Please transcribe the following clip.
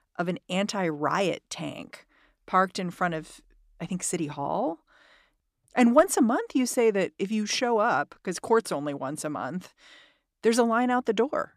of an anti riot tank parked in front of, I think, City Hall. And once a month, you say that if you show up, because courts only once a month, there's a line out the door